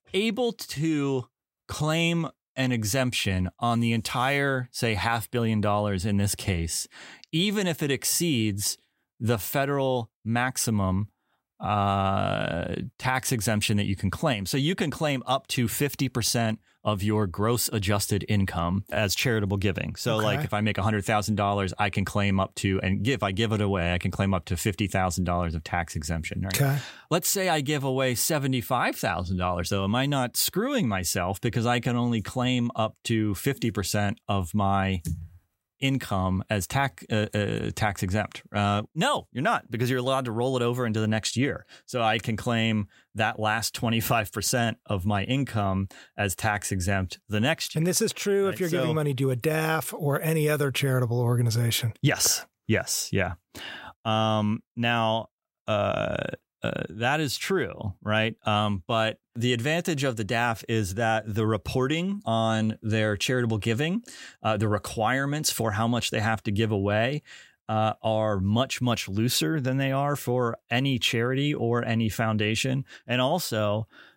able to claim an exemption on the entire, say, half billion dollars in this case, even if it exceeds the federal maximum uh, tax exemption that you can claim. So you can claim up to 50%. Of your gross adjusted income as charitable giving. So, okay. like if I make $100,000, I can claim up to, and if I give it away, I can claim up to $50,000 of tax exemption. Right? Okay. Let's say I give away $75,000, so though. Am I not screwing myself because I can only claim up to 50% of my? Income as tax uh, uh, tax exempt. Uh, no, you're not because you're allowed to roll it over into the next year. So I can claim that last 25% of my income as tax exempt the next year. And this is true right. if you're so, giving money to a DAF or any other charitable organization. Yes. Yes. Yeah. Um, now, uh, uh, that is true, right? Um, but the advantage of the DAF is that the reporting on their charitable giving, uh, the requirements for how much they have to give away, uh, are much, much looser than they are for any charity or any foundation. And also,